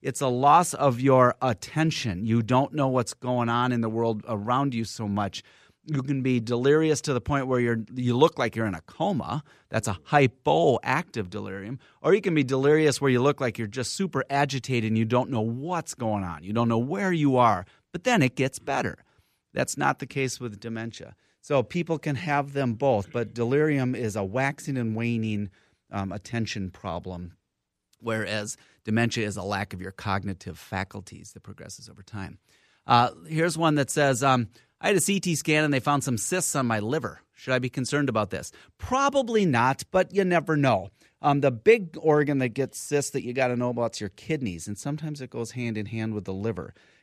It's a loss of your attention. You don't know what's going on in the world around you so much. You can be delirious to the point where you you look like you're in a coma. That's a hypoactive delirium, or you can be delirious where you look like you're just super agitated. and You don't know what's going on. You don't know where you are. But then it gets better. That's not the case with dementia. So, people can have them both, but delirium is a waxing and waning um, attention problem, whereas dementia is a lack of your cognitive faculties that progresses over time. Uh, here's one that says um, I had a CT scan and they found some cysts on my liver. Should I be concerned about this? Probably not, but you never know. Um, the big organ that gets cysts that you got to know about is your kidneys, and sometimes it goes hand in hand with the liver.